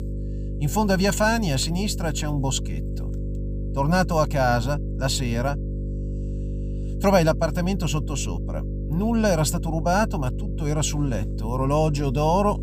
In fondo a Via Fani, a sinistra, c'è un boschetto. Tornato a casa, la sera, trovai l'appartamento sottosopra. Nulla era stato rubato, ma tutto era sul letto, orologio d'oro